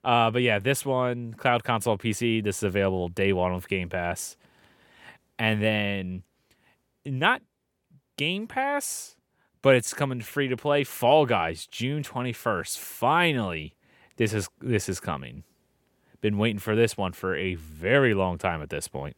Uh, but yeah, this one Cloud Console PC. This is available day one with Game Pass, and then not Game Pass. But it's coming free to play. Fall Guys, June 21st. Finally, this is this is coming. Been waiting for this one for a very long time at this point.